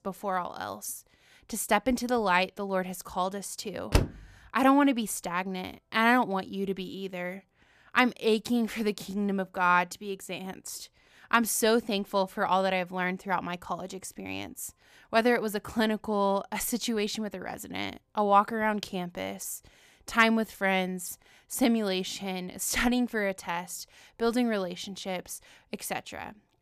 before all else to step into the light the lord has called us to i don't want to be stagnant and i don't want you to be either i'm aching for the kingdom of god to be advanced. i'm so thankful for all that i've learned throughout my college experience whether it was a clinical a situation with a resident a walk around campus time with friends simulation studying for a test building relationships etc.